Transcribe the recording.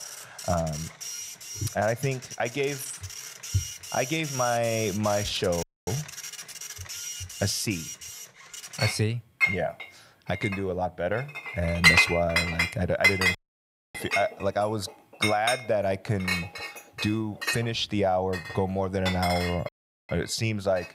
um, and i think i gave i gave my my show a C. A C? see yeah I can do a lot better, and that's why, like, I, I didn't feel I, like I was glad that I can do finish the hour, go more than an hour. Or it seems like